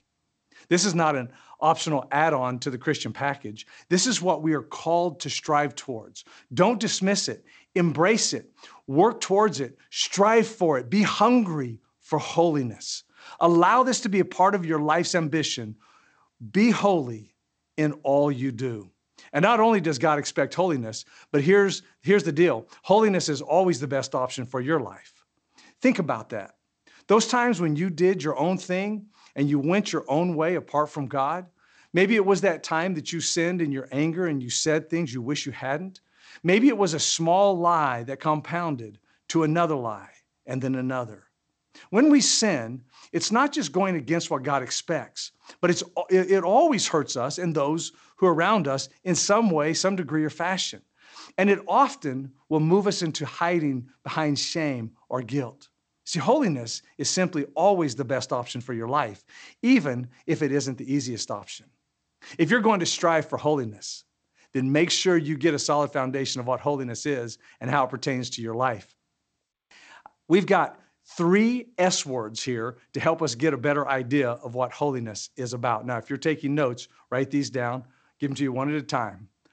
This is not an optional add-on to the Christian package. This is what we are called to strive towards. Don't dismiss it. Embrace it. Work towards it. Strive for it. Be hungry for holiness. Allow this to be a part of your life's ambition. Be holy in all you do. And not only does God expect holiness, but here's, here's the deal: holiness is always the best option for your life. Think about that. Those times when you did your own thing and you went your own way apart from God, maybe it was that time that you sinned in your anger and you said things you wish you hadn't. Maybe it was a small lie that compounded to another lie and then another. When we sin, it's not just going against what God expects, but it's, it always hurts us and those who are around us in some way, some degree, or fashion. And it often will move us into hiding behind shame or guilt. See, holiness is simply always the best option for your life, even if it isn't the easiest option. If you're going to strive for holiness, then make sure you get a solid foundation of what holiness is and how it pertains to your life. We've got Three S words here to help us get a better idea of what holiness is about. Now, if you're taking notes, write these down, give them to you one at a time.